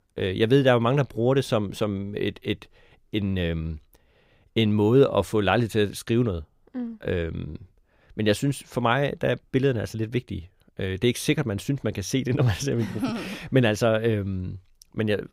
øh, jeg ved, der er jo mange, der bruger det som, som et, et, en, øhm, en måde at få lejlighed til at skrive noget. Mm. Øhm, men jeg synes, for mig, der er billederne altså lidt vigtige. Øh, det er ikke sikkert, man synes, man kan se det, når man ser min Men altså... Øhm, men jeg,